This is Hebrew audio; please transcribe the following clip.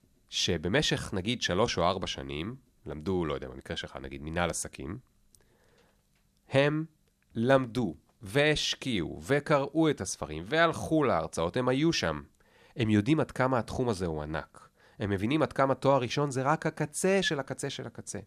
שבמשך נגיד שלוש או ארבע שנים, למדו, לא יודע, במקרה שלך נגיד מינהל עסקים, הם למדו. והשקיעו, וקראו את הספרים, והלכו להרצאות, הם היו שם. הם יודעים עד כמה התחום הזה הוא ענק. הם מבינים עד כמה תואר ראשון זה רק הקצה של הקצה של הקצה.